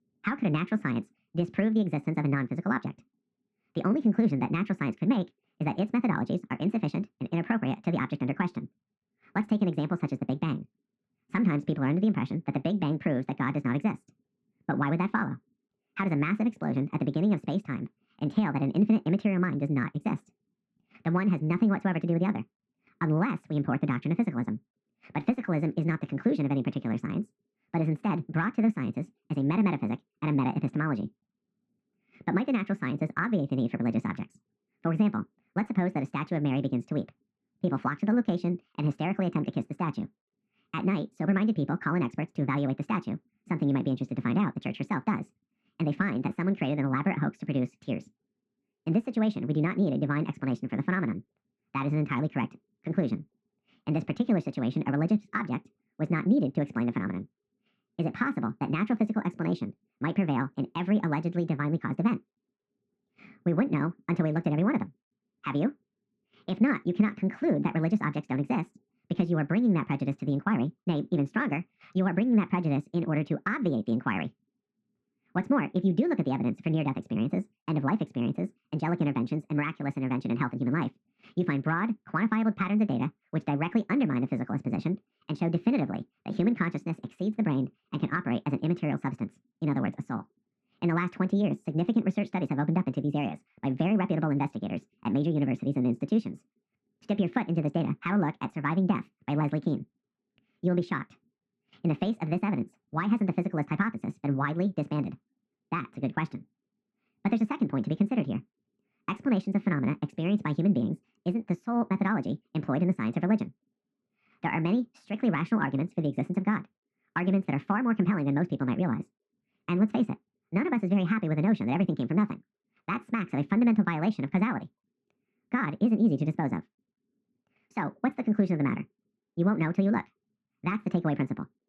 How could a natural science disprove the existence of a non physical object? The only conclusion that natural science could make is that its methodologies are insufficient and inappropriate to the object under question. Let's take an example such as the Big Bang. Sometimes people are under the impression that the Big Bang proves that God does not exist. But why would that follow? How does a massive explosion at the beginning of space time? entail that an infinite immaterial mind does not exist. The one has nothing whatsoever to do with the other, unless we import the doctrine of physicalism. But physicalism is not the conclusion of any particular science, but is instead brought to those sciences as a meta metaphysic and a meta epistemology. But might the natural sciences obviate the need for religious objects? For example, let's suppose that a statue of Mary begins to weep. People flock to the location and hysterically attempt to kiss the statue. At night, sober minded people call in experts to evaluate the statue, something you might be interested to find out, the church herself does, and they find that someone created an elaborate hoax to produce tears. In this situation, we do not need a divine explanation for the phenomenon. That is an entirely correct conclusion. In this particular situation, a religious object was not needed to explain the phenomenon. Is it possible that natural physical explanation might prevail in every allegedly divinely caused event? We wouldn't know until we looked at every one of them. Have you? If not, you cannot conclude that religious objects don't exist because you are bringing that prejudice to the inquiry. Nay, even stronger, you are bringing that prejudice in order to obviate the inquiry. What's more, if you do look at the evidence for near death experiences, End of life experiences, angelic interventions, and miraculous intervention in health and human life, you find broad, quantifiable patterns of data which directly undermine the physicalist position and show definitively that human consciousness exceeds the brain and can operate as an immaterial substance, in other words, a soul. In the last 20 years, significant research studies have opened up into these areas by very reputable investigators at major universities and institutions to dip your foot into this data, have a look at surviving death by leslie keane. you will be shocked. in the face of this evidence, why hasn't the physicalist hypothesis been widely disbanded? that's a good question. but there's a second point to be considered here. explanations of phenomena experienced by human beings isn't the sole methodology employed in the science of religion. there are many strictly rational arguments for the existence of god. Arguments that are far more compelling than most people might realize. And let's face it, none of us is very happy with the notion that everything came from nothing. That smacks of a fundamental violation of causality. God isn't easy to dispose of. So what's the conclusion of the matter? You won't know till you look. That's the takeaway principle.